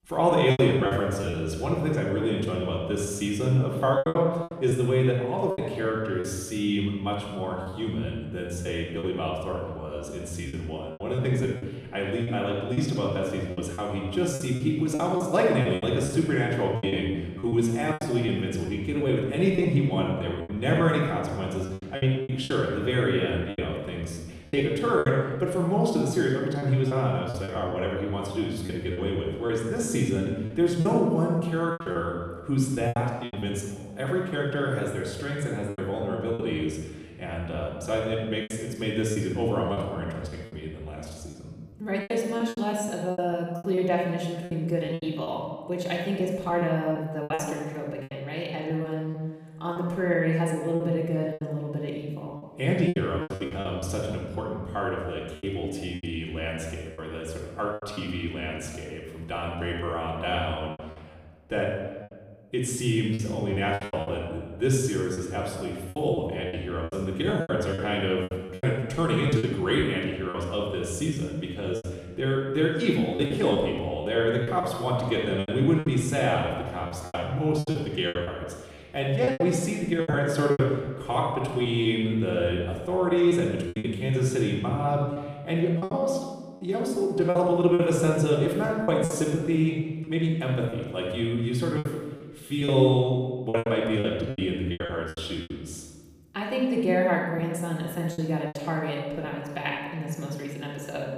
For all the alien references, one of the things I'm really enjoying about this season of Fargo is the way that all of the characters seem much more human than say Billy Bob Thornton was in season 1. One of the things that I le- I liked least about that season was how he just seemed he was almost like an alien, like a supernatural being who was absolutely invincible. He could get away with anything he wanted there were never any consequences. I mean, sure, at the very end, you know, things take a turn, but for most of the series every time he was on, I was just like, "Oh, right, whatever he wants to do is going to get away with whereas this season there's no one character who's that invincible every character has their strengths and has their vulnerabilities and uh, so it makes it's made this season overall much more interesting for me than last season right there's much less of a clear definition between good and evil which i think is part of the western trope again right everyone on the prairie has a little bit of good and a little bit of evil. Antiheroes have become such an important part of the cable TV landscape or the sort of art TV landscape from Don Draper on down that it seems only natural that this series is absolutely full of anti-heroes and the Gerhards are kind of kind of turning into the great anti-heroes of this season because they're they're evil, they kill people, they're the cops want to get them and we wouldn't be sad if the cops got most of the Gerhards. And yet we see the Gerhards sort of caught between the authorities and between the Kansas City mob and you almost you almost develop a little bit of a sense of, if not quite sympathy, maybe empathy. Like you, you sort of feel what it might be like to be in the Gerhardt's shoes. I think the Gerhardt grandson essentially got a target put on his back in this most recent episode.